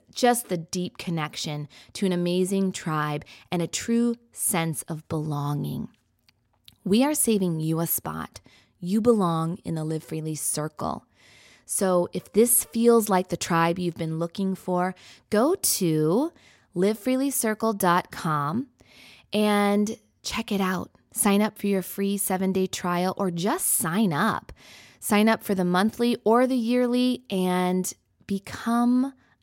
just the deep connection to an amazing tribe and a true sense of belonging. We are saving you a spot you belong in the live freely circle. So if this feels like the tribe you've been looking for, go to livefreelycircle.com and check it out. Sign up for your free 7-day trial or just sign up. Sign up for the monthly or the yearly and become